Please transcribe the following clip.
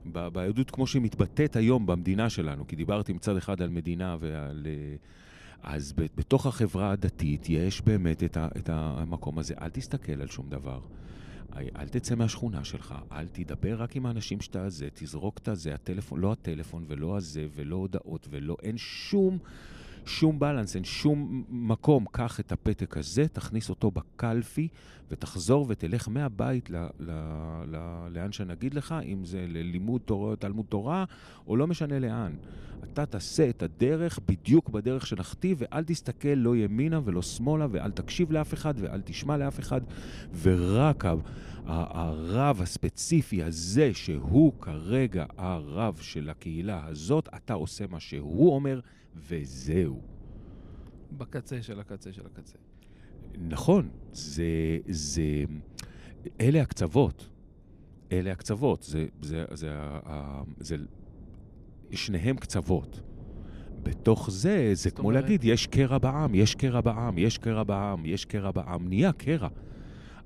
ב... ביהדות כמו שהיא מתבטאת היום במדינה שלנו, כי דיברתי מצד אחד על מדינה ועל אז בתוך החברה הדתית יש באמת את את המקום הזה. אל תסתכל על שום דבר. אל תצא מהשכונה שלך. אל תדבר רק עם האנשים שאתה זה, תזרוק את הזה, הטלפון, לא הטלפון ולא הזה ולא הודעות ולא... אין שום... שום בלנס, אין שום מקום. קח את הפתק הזה, תכניס אותו בקלפי ותחזור ותלך מהבית ל, ל, ל, לאן שנגיד לך, אם זה ללימוד תורה תלמוד תורה, או לא משנה לאן. אתה תעשה את הדרך בדיוק בדרך שנכתיב, ואל תסתכל לא ימינה ולא שמאלה, ואל תקשיב לאף אחד ואל תשמע לאף אחד. ורק ה- הרב הספציפי הזה, שהוא כרגע הרב של הקהילה הזאת, אתה עושה מה שהוא אומר, וזהו. בקצה של הקצה של הקצה. נכון, זה... זה אלה הקצוות. אלה הקצוות. זה, זה, זה, זה, זה, זה... שניהם קצוות. בתוך זה, זה כמו אומר... להגיד, יש קרע, בעם, יש קרע בעם, יש קרע בעם, יש קרע בעם, נהיה קרע.